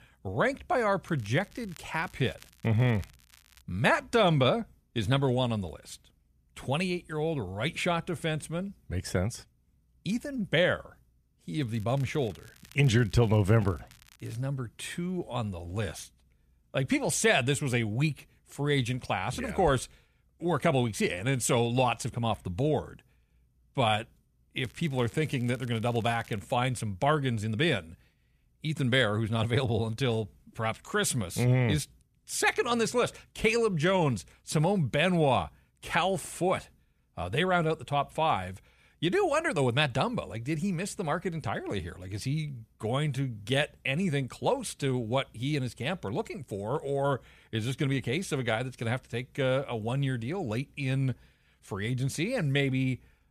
ranked by our projected cap hit. Mm-hmm. Matt Dumba is number one on the list, 28 year old right shot defenseman. Makes sense. Ethan Baer, he of the bum shoulder. Injured till November is number two on the list. Like people said, this was a weak free agent class, and yeah. of course, we're a couple of weeks in, and so lots have come off the board. But if people are thinking that they're going to double back and find some bargains in the bin, Ethan Bear, who's not available until perhaps Christmas, mm-hmm. is second on this list. Caleb Jones, Simone Benoit, Cal Foote, uh, they round out the top five you do wonder though with matt Dumba, like did he miss the market entirely here like is he going to get anything close to what he and his camp are looking for or is this going to be a case of a guy that's going to have to take a, a one year deal late in free agency and maybe